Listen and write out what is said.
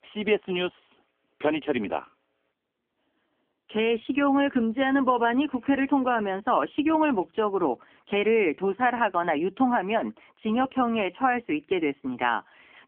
CBS 뉴스 변희철입니다. 개 식용을 금지하는 법안이 국회를 통과하면서 식용을 목적으로 개를 도살하거나 유통하면 징역형에 처할 수 있게 됐습니다.